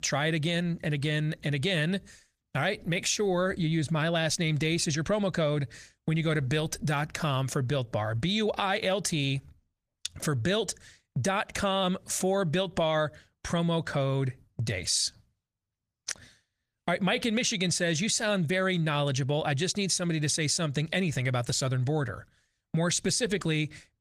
try it again and again and again, all right, make sure you use my last name, DACE, as your promo code when you go to built.com for built bar. B U I L T for built.com for built bar, promo code DACE. All right, Mike in Michigan says, You sound very knowledgeable. I just need somebody to say something, anything about the southern border. More specifically,